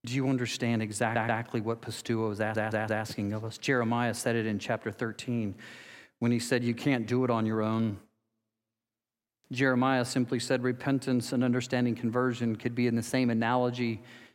Do you understand exactly what Pastua was asking of us? Jeremiah said it in chapter 13 when he said, You can't do it on your own. Jeremiah simply said, Repentance and understanding conversion could be in the same analogy